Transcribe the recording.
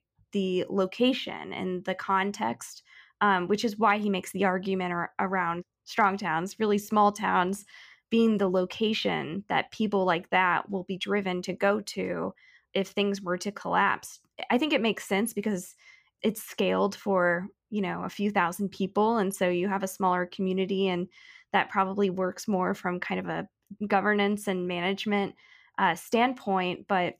the location and the context um, which is why he makes the argument ar- around strong towns really small towns being the location that people like that will be driven to go to if things were to collapse i think it makes sense because it's scaled for you know a few thousand people and so you have a smaller community and that probably works more from kind of a governance and management uh, standpoint but